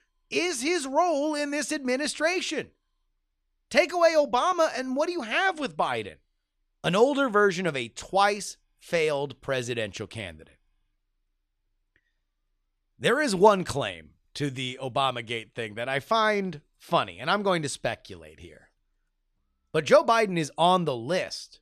is his role in this administration. Take away Obama, and what do you have with Biden? An older version of a twice failed presidential candidate. There is one claim to the Obamagate thing that I find funny, and I'm going to speculate here. But Joe Biden is on the list